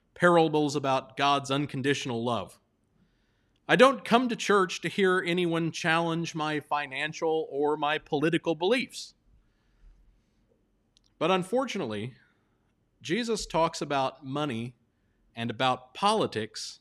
Parables about God's unconditional love. I don't come to church to hear anyone challenge my financial or my political beliefs. But unfortunately, Jesus talks about money and about politics